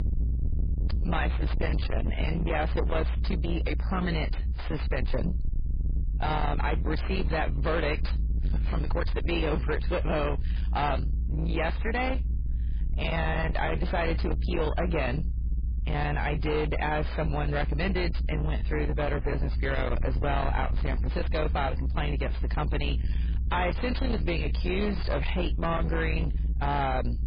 my suspension. And yes, it was to be a permanent suspension. Um, I received that verdict from the courts that be over at Twitmo um, yesterday, and I decided to appeal again. And I did, as someone recommended, and went through the Better Business Bureau as well, out in San Francisco, filed a complaint against the company. I essentially was being accused of hate mongering, um,